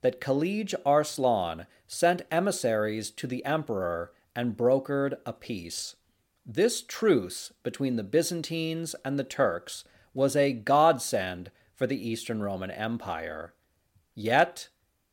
that Khalej Arslan sent emissaries to the emperor and brokered a peace. This truce between the Byzantines and the Turks was a godsend for the Eastern Roman Empire. Yet,